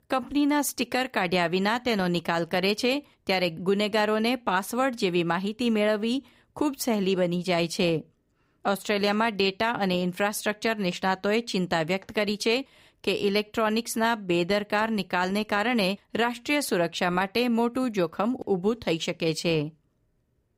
કંપનીના સ્ટીકર કાઢ્યા વિના તેનો નિકાલ કરે છે ત્યારે ગુનેગારોને પાસવર્ડ જેવી માહિતી મેળવવી ખૂબ સહેલી બની જાય છે ઓસ્ટ્રેલિયામાં ડેટા અને ઇન્ફાસ્ટ્રકચર નિષ્ણાતોએ ચિંતા વ્યક્ત કરી છે કે ઇલેક્ટ્રોનિક્સના બેદરકાર નિકાલને કારણે રાષ્ટ્રીય સુરક્ષા માટે મોટું જોખમ ઉભું થઈ શકે છે